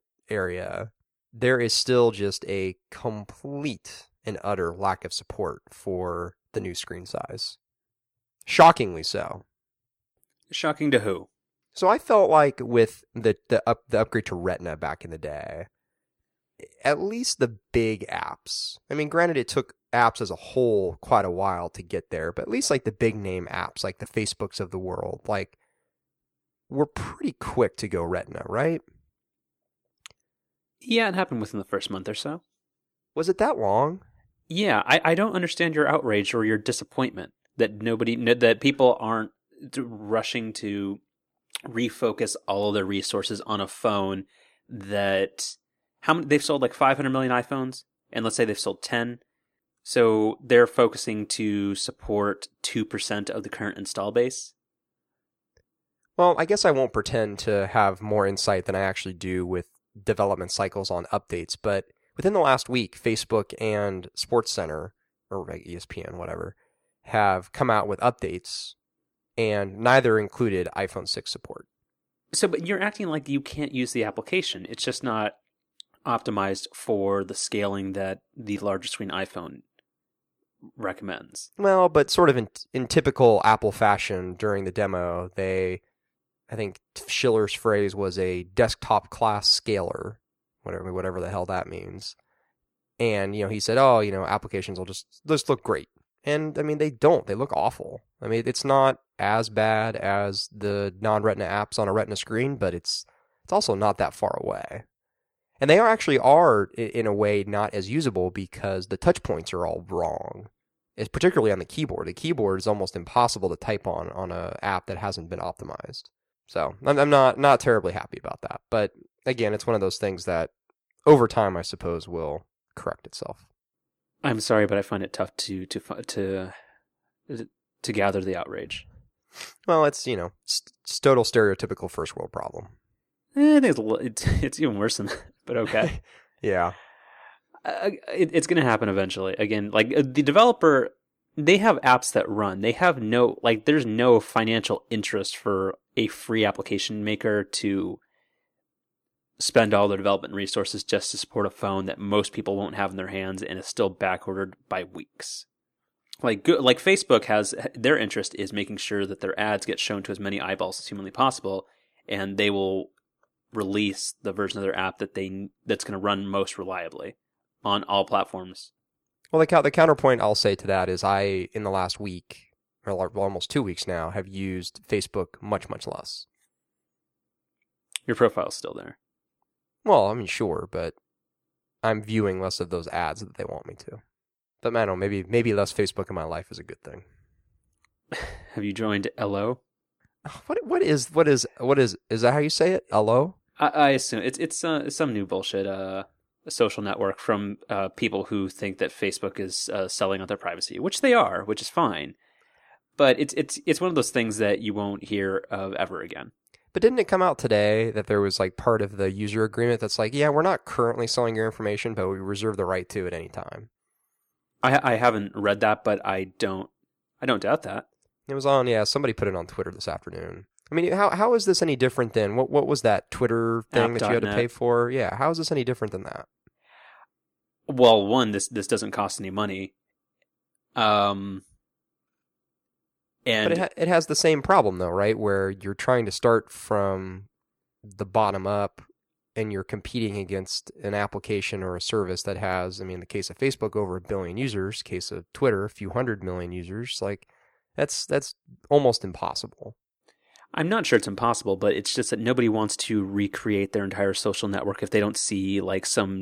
area there is still just a complete and utter lack of support for the new screen size shockingly so shocking to who so I felt like with the the, up, the upgrade to Retina back in the day, at least the big apps. I mean, granted, it took apps as a whole quite a while to get there, but at least like the big name apps, like the Facebooks of the world, like were pretty quick to go Retina, right? Yeah, it happened within the first month or so. Was it that long? Yeah, I I don't understand your outrage or your disappointment that nobody that people aren't rushing to refocus all of their resources on a phone that how many they've sold like 500 million iphones and let's say they've sold 10 so they're focusing to support 2% of the current install base well i guess i won't pretend to have more insight than i actually do with development cycles on updates but within the last week facebook and sports center or espn whatever have come out with updates and neither included iPhone 6 support. So but you're acting like you can't use the application. It's just not optimized for the scaling that the larger screen iPhone recommends. Well, but sort of in in typical Apple fashion during the demo, they I think Schiller's phrase was a desktop class scaler, whatever whatever the hell that means. And you know, he said, "Oh, you know, applications will just just look great." And I mean, they don't. They look awful. I mean, it's not as bad as the non-retina apps on a retina screen but it's it's also not that far away. And they are actually are in a way not as usable because the touch points are all wrong. It's particularly on the keyboard. The keyboard is almost impossible to type on on a app that hasn't been optimized. So, I'm I'm not not terribly happy about that. But again, it's one of those things that over time I suppose will correct itself. I'm sorry but I find it tough to to to to gather the outrage. Well, it's you know, st- total stereotypical first world problem. I eh, think it's it's even worse than that, but okay. yeah, uh, it, it's going to happen eventually again. Like the developer, they have apps that run. They have no like, there's no financial interest for a free application maker to spend all their development resources just to support a phone that most people won't have in their hands and is still backordered by weeks. Like, like Facebook has their interest is making sure that their ads get shown to as many eyeballs as humanly possible, and they will release the version of their app that they that's going to run most reliably on all platforms. Well, the the counterpoint I'll say to that is, I in the last week or almost two weeks now have used Facebook much much less. Your profile's still there. Well, I mean, sure, but I'm viewing less of those ads that they want me to. But man, oh, maybe maybe less Facebook in my life is a good thing. Have you joined L.O. What what is what is what is is that how you say it? L.O. I, I assume it's it's uh, some new bullshit uh, a social network from uh, people who think that Facebook is uh, selling out their privacy, which they are, which is fine. But it's it's it's one of those things that you won't hear of ever again. But didn't it come out today that there was like part of the user agreement that's like, yeah, we're not currently selling your information, but we reserve the right to at any time. I I haven't read that, but I don't I don't doubt that. It was on yeah. Somebody put it on Twitter this afternoon. I mean, how how is this any different than what what was that Twitter thing App. that you had Net. to pay for? Yeah, how is this any different than that? Well, one, this this doesn't cost any money. Um, and but it, ha- it has the same problem though, right? Where you're trying to start from the bottom up. And you're competing against an application or a service that has, I mean, in the case of Facebook over a billion users, in the case of Twitter, a few hundred million users, like that's that's almost impossible. I'm not sure it's impossible, but it's just that nobody wants to recreate their entire social network if they don't see like some